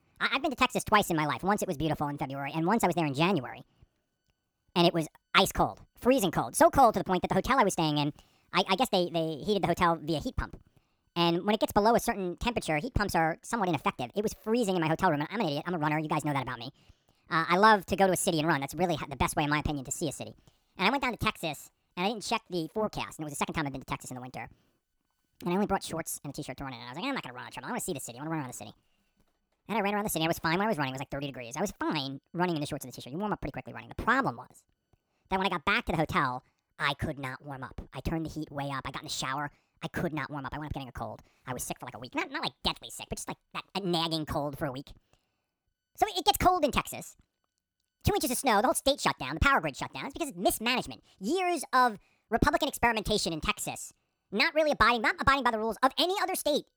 I- I've been to Texas twice in my life. Once it was beautiful in February, and once I was there in January. And it was ice cold, freezing cold, so cold to the point that the hotel I was staying in. I, I guess they, they heated the hotel via heat pump and when it gets below a certain temperature heat pumps are somewhat ineffective it was freezing in my hotel room and i'm an idiot i'm a runner you guys know that about me uh, i love to go to a city and run that's really the best way in my opinion to see a city and i went down to texas and i didn't check the forecast and it was the second time i'd been to texas in the winter and I only brought shorts and a t-shirt to run in, and I was like, eh, "I'm not gonna run out of trouble. I want to see the city. I want to run around the city." And I ran around the city. I was fine when I was running. It was like 30 degrees. I was fine running in the shorts and the t-shirt. You warm up pretty quickly running. The problem was that when I got back to the hotel, I could not warm up. I turned the heat way up. I got in the shower. I could not warm up. I wound up getting a cold. I was sick for like a week. Not not like deadly sick, but just like that a nagging cold for a week. So it gets cold in Texas, 2 inches of snow, the whole state shut down, the power grid shut down. It's because of mismanagement. Years of Republican experimentation in Texas, not really abiding not abiding by the rules of any other state